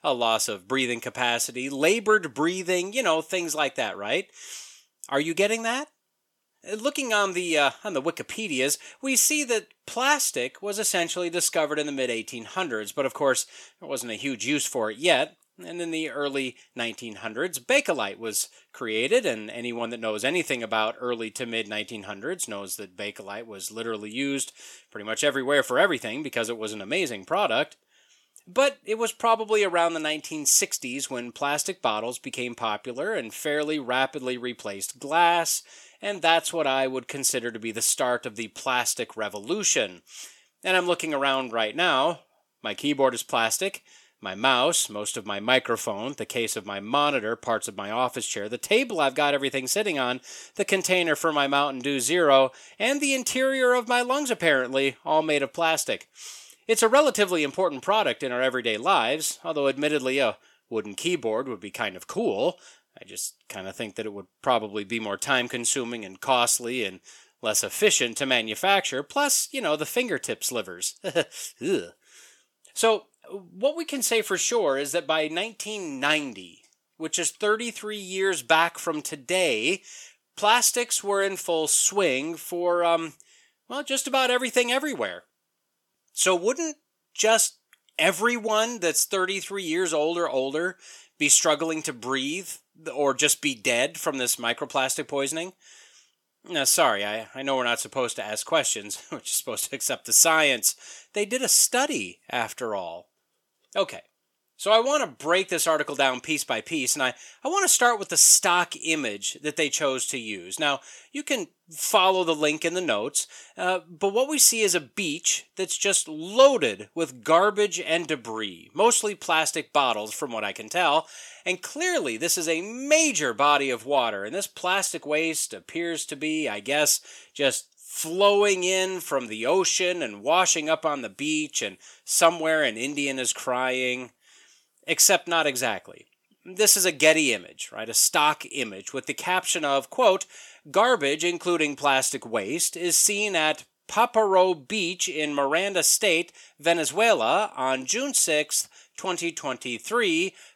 a loss of breathing capacity, labored breathing, you know, things like that, right? Are you getting that? Looking on the uh, on the Wikipedia's, we see that plastic was essentially discovered in the mid 1800s, but of course there wasn't a huge use for it yet. And in the early 1900s, bakelite was created. And anyone that knows anything about early to mid 1900s knows that bakelite was literally used pretty much everywhere for everything because it was an amazing product. But it was probably around the 1960s when plastic bottles became popular and fairly rapidly replaced glass. And that's what I would consider to be the start of the plastic revolution. And I'm looking around right now. My keyboard is plastic. My mouse, most of my microphone, the case of my monitor, parts of my office chair, the table I've got everything sitting on, the container for my Mountain Dew Zero, and the interior of my lungs apparently all made of plastic. It's a relatively important product in our everyday lives, although admittedly a wooden keyboard would be kind of cool. I just kind of think that it would probably be more time consuming and costly and less efficient to manufacture plus you know the fingertips slivers. so what we can say for sure is that by 1990 which is 33 years back from today plastics were in full swing for um well just about everything everywhere. So wouldn't just everyone that's 33 years old or older be struggling to breathe or just be dead from this microplastic poisoning? No, sorry, I, I know we're not supposed to ask questions. We're just supposed to accept the science. They did a study, after all. Okay so i want to break this article down piece by piece and I, I want to start with the stock image that they chose to use. now, you can follow the link in the notes, uh, but what we see is a beach that's just loaded with garbage and debris, mostly plastic bottles from what i can tell. and clearly, this is a major body of water, and this plastic waste appears to be, i guess, just flowing in from the ocean and washing up on the beach, and somewhere an indian is crying. Except not exactly. This is a Getty image, right? A stock image with the caption of quote Garbage including plastic waste is seen at Paparo Beach in Miranda State, Venezuela on june sixth, twenty twenty three,